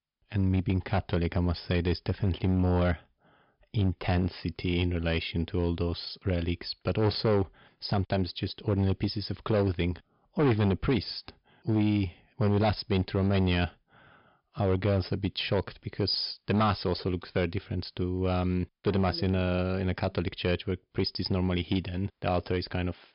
And me being Catholic, I must say, there's definitely more intensity in relation to all those relics, but also sometimes just ordinary pieces of clothing, or even a priest. We, when we last been to Romania, our girls a bit shocked because the mass also looks very different to um, to the mass in a in a Catholic church where priest is normally hidden. The altar is kind of